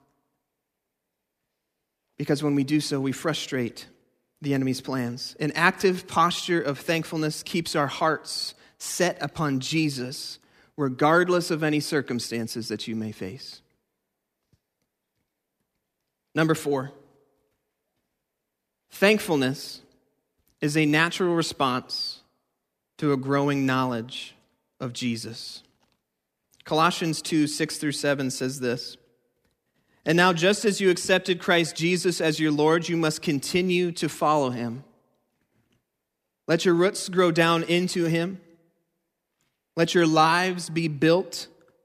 Because when we do so, we frustrate the enemy's plans. An active posture of thankfulness keeps our hearts set upon Jesus. Regardless of any circumstances that you may face. Number four, thankfulness is a natural response to a growing knowledge of Jesus. Colossians 2 6 through 7 says this And now, just as you accepted Christ Jesus as your Lord, you must continue to follow him. Let your roots grow down into him. Let your lives be built